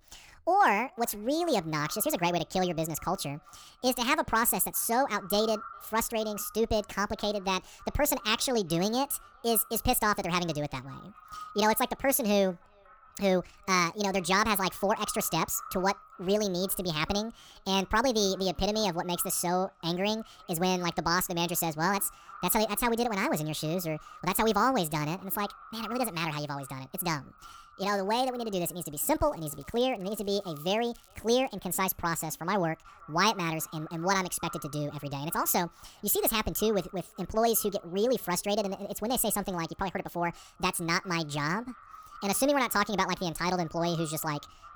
or what's really obnoxious, here's a great way to kill your business culture is to have a process that's so outdated frustrating, stupid, complicated that the person actually doing it is is pissed off that they're having to do it that way. You know, it's like the person who who uh you know, their job has like four extra steps to what really needs to be happening and probably the the epitome of what makes this so angering is when like the boss, the manager says, "Well, that's that's how they, that's how we did it when I was in your shoes, or well, that's how we've always done it. And it's like, man, it really doesn't matter how you've always done it. It's dumb, you know. The way that we need to do this, it needs to be simple. It needs to be clear. and It needs to be a very clear and concise process for my work, why it matters, and and what I'm expected to do every day. And it's also, you see, this happen too with with employees who get really frustrated, and it's when they say something like, "You've probably heard it before. That's not my job." And assuming we're not talking about like the entitled employee who's just like,